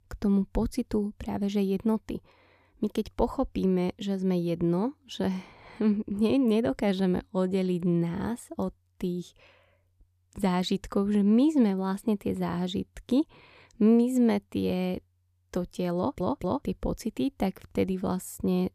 k tomu pocitu práve že jednoty. My keď pochopíme, že sme jedno, že ne, nedokážeme oddeliť nás od tých zážitkov, že my sme vlastne tie zážitky, my sme tie to telo, tie pocity, tak vtedy vlastne